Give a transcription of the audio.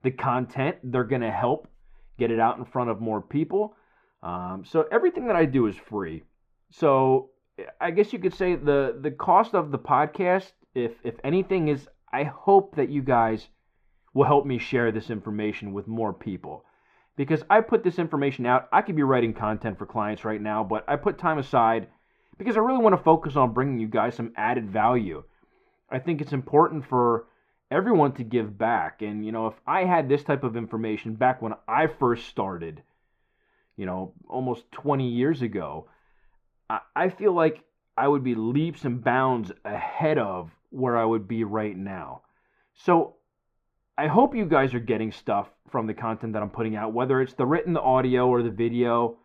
the content they're going to help get it out in front of more people um, so everything that i do is free so i guess you could say the the cost of the podcast if if anything is i hope that you guys will help me share this information with more people because I put this information out, I could be writing content for clients right now, but I put time aside because I really want to focus on bringing you guys some added value. I think it's important for everyone to give back and you know if I had this type of information back when I first started you know almost twenty years ago, I feel like I would be leaps and bounds ahead of where I would be right now so i hope you guys are getting stuff from the content that i'm putting out whether it's the written the audio or the video